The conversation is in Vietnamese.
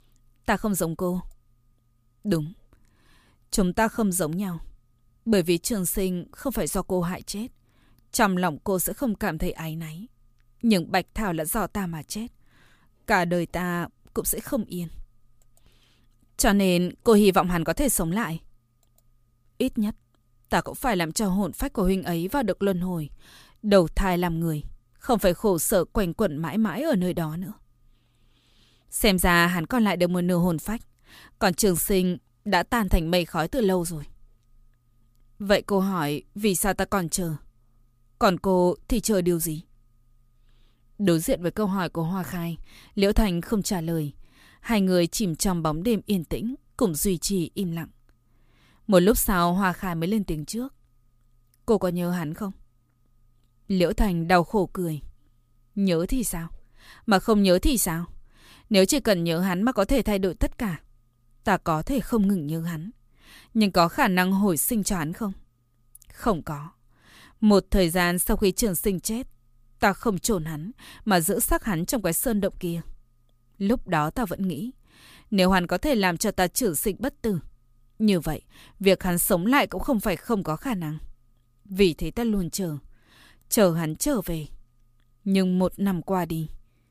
ta không giống cô đúng chúng ta không giống nhau bởi vì trường sinh không phải do cô hại chết trong lòng cô sẽ không cảm thấy áy náy nhưng bạch thảo là do ta mà chết cả đời ta cũng sẽ không yên cho nên cô hy vọng hắn có thể sống lại ít nhất ta cũng phải làm cho hồn phách của huynh ấy vào được luân hồi đầu thai làm người không phải khổ sở quanh quẩn mãi mãi ở nơi đó nữa xem ra hắn còn lại được một nửa hồn phách còn trường sinh đã tan thành mây khói từ lâu rồi vậy cô hỏi vì sao ta còn chờ còn cô thì chờ điều gì đối diện với câu hỏi của hoa khai liễu thành không trả lời hai người chìm trong bóng đêm yên tĩnh cùng duy trì im lặng một lúc sau hoa khai mới lên tiếng trước cô có nhớ hắn không liễu thành đau khổ cười nhớ thì sao mà không nhớ thì sao nếu chỉ cần nhớ hắn mà có thể thay đổi tất cả ta có thể không ngừng nhớ hắn nhưng có khả năng hồi sinh cho hắn không không có một thời gian sau khi trường sinh chết Ta không trồn hắn Mà giữ xác hắn trong cái sơn động kia Lúc đó ta vẫn nghĩ Nếu hắn có thể làm cho ta chửi sinh bất tử Như vậy Việc hắn sống lại cũng không phải không có khả năng Vì thế ta luôn chờ Chờ hắn trở về Nhưng một năm qua đi